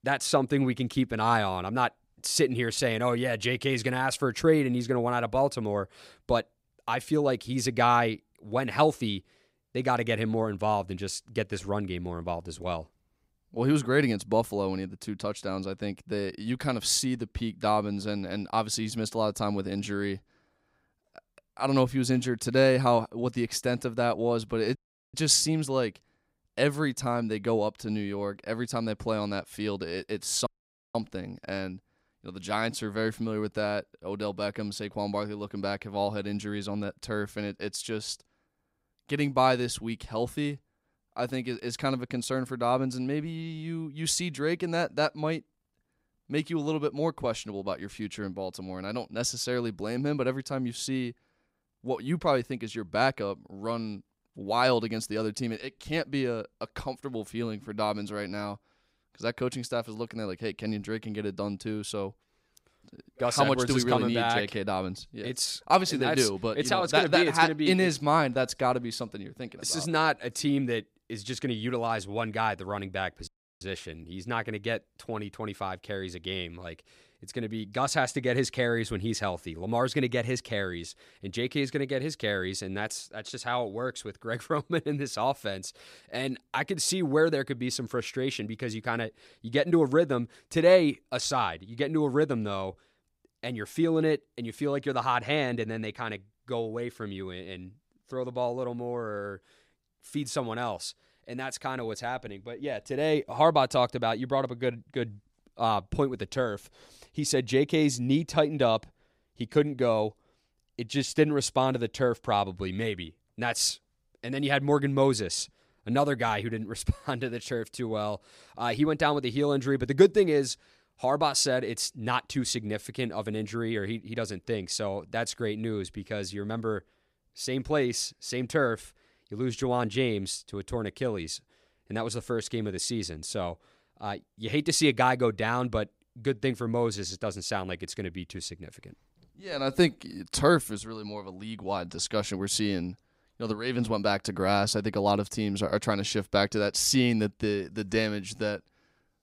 that's something we can keep an eye on. I'm not sitting here saying, oh yeah, JK is going to ask for a trade and he's going to want out of Baltimore, but I feel like he's a guy when healthy, they got to get him more involved and just get this run game more involved as well. Well, he was great against Buffalo when he had the two touchdowns. I think that you kind of see the peak Dobbins and, and obviously he's missed a lot of time with injury. I don't know if he was injured today, how what the extent of that was, but it just seems like every time they go up to New York, every time they play on that field, it, it's something. And you know, the Giants are very familiar with that. Odell Beckham, Saquon Barley looking back have all had injuries on that turf and it, it's just getting by this week healthy, I think, is, is kind of a concern for Dobbins. And maybe you, you see Drake in that that might make you a little bit more questionable about your future in Baltimore. And I don't necessarily blame him, but every time you see what you probably think is your backup run wild against the other team. It can't be a, a comfortable feeling for Dobbins right now, because that coaching staff is looking at like, hey, Kenyon Drake can get it done too. So Gus how Edwards much do we really need back. J.K. Dobbins? Yeah, it's obviously they do, but it's you know, how it's going to be. It's ha- gonna be ha- in his mind, that's got to be something you're thinking. This about. is not a team that is just going to utilize one guy at the running back position. He's not going to get 20, 25 carries a game. Like it's going to be Gus has to get his carries when he's healthy. Lamar's going to get his carries and JK is going to get his carries and that's that's just how it works with Greg Roman in this offense. And I could see where there could be some frustration because you kind of you get into a rhythm today aside. You get into a rhythm though and you're feeling it and you feel like you're the hot hand and then they kind of go away from you and throw the ball a little more or feed someone else. And that's kind of what's happening. But yeah, today Harbaugh talked about. You brought up a good, good uh, point with the turf. He said J.K.'s knee tightened up. He couldn't go. It just didn't respond to the turf, probably maybe. And that's. And then you had Morgan Moses, another guy who didn't respond to the turf too well. Uh, he went down with a heel injury. But the good thing is, Harbaugh said it's not too significant of an injury, or he, he doesn't think so. That's great news because you remember, same place, same turf. You lose Jawan James to a torn Achilles, and that was the first game of the season. So, uh, you hate to see a guy go down, but good thing for Moses, it doesn't sound like it's going to be too significant. Yeah, and I think turf is really more of a league-wide discussion. We're seeing, you know, the Ravens went back to grass. I think a lot of teams are trying to shift back to that, seeing that the the damage that